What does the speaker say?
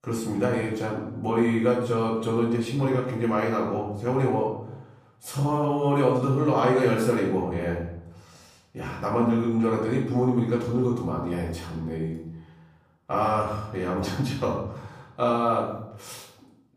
그렇습니다. 예, 참. 머리가 저, 저도 이제 신머리가 굉장히 많이 나고. 세월이, 어, 서월이 어느덧 흘러 아이가 10살이고. 예. 야, 나만 늙은 줄 알았더니 부모님 보니까 더 늙었더만. 예, 참. 내이 아, 예, 아무튼, 저, 아,